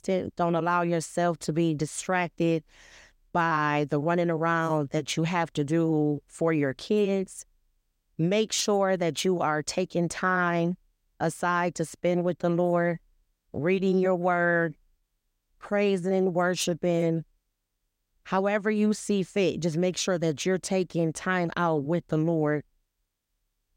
Don't allow yourself to be distracted by the running around that you have to do for your kids. Make sure that you are taking time aside to spend with the Lord, reading your word, praising, worshiping, however you see fit. Just make sure that you're taking time out with the Lord.